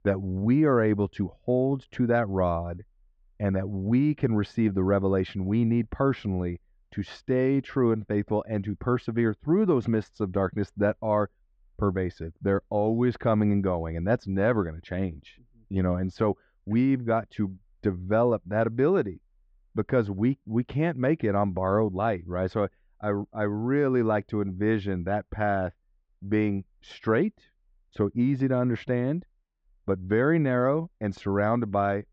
that we are able to hold to that rod and that we can receive the revelation we need personally to stay true and faithful and to persevere through those mists of darkness that are pervasive they're always coming and going and that's never going to change you know and so we've got to develop that ability because we we can't make it on borrowed light right so I, I, I really like to envision that path being straight so easy to understand but very narrow and surrounded by